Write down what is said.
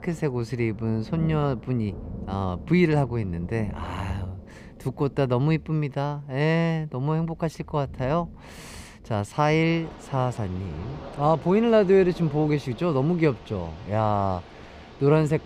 옷을 입은 손녀분이 브이를 어, 하고 있는데, 아두꽃다 너무 이쁩니다. 예, 너무 행복하실 것 같아요. 자, 4144님. 아, 보인 라디오에를 지금 보고 계시죠? 너무 귀엽죠? 야